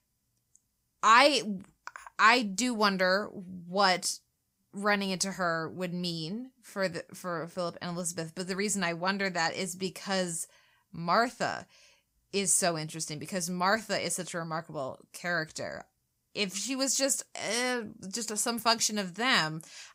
I I do wonder what running into her would mean for the, for Philip and Elizabeth. But the reason I wonder that is because Martha is so interesting because Martha is such a remarkable character. If she was just uh, just a, some function of them,